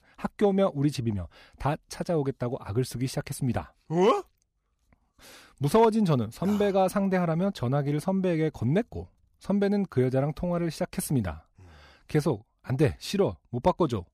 학교며 오 우리 집이며 다 찾아오겠다고 악을 쓰기 시작했습니다. 어? 무서워진 저는 선배가 야. 상대하라며 전화기를 선배에게 건넸고, 선배는 그 여자랑 통화를 시작했습니다. 계속, 안 돼, 싫어, 못 바꿔줘.